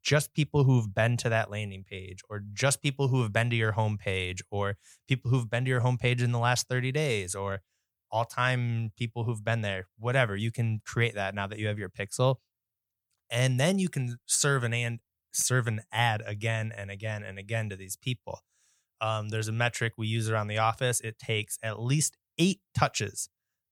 just people who've been to that landing page or just people who have been to your homepage or people who've been to your homepage in the last 30 days or all time, people who've been there, whatever you can create that now that you have your pixel, and then you can serve an and serve an ad again and again and again to these people. Um, there's a metric we use around the office. It takes at least eight touches